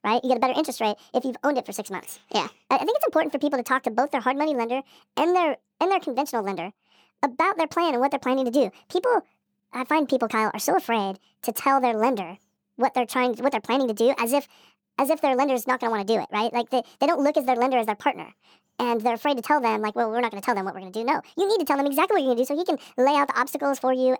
right you get a better interest rate if you've owned it for 6 months yeah i, I think it's important for people to talk to both their hard money lender and their and their conventional lender about their plan and what they're planning to do people I find people, Kyle, are so afraid to tell their lender what they're trying, to, what they're planning to do, as if as if their lender's not going to want to do it, right? Like they they don't look as their lender as their partner, and they're afraid to tell them, like, well, we're not going to tell them what we're going to do. No, you need to tell them exactly what you're going to do, so he can lay out the obstacles for you